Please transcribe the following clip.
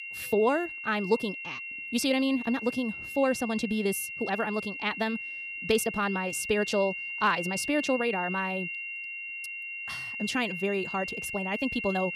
for. I'm looking at. You see what I mean? I'm not looking. For someone to be this whoever, I'm looking at them based upon my spiritual eyes, my spiritual radar, my I'm trying very hard to explain it. I think people know